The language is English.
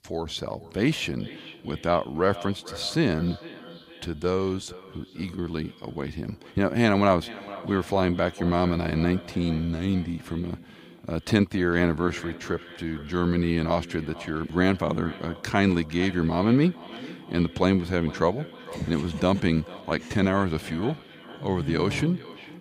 for salvation without reference to sin to those who eagerly await him you know hannah when i was we were flying back your mom and i in 1990 from a 10th year anniversary trip to germany and austria that your grandfather uh, kindly gave your mom and me and the plane was having trouble and it was dumping like 10 hours of fuel over oh. the ocean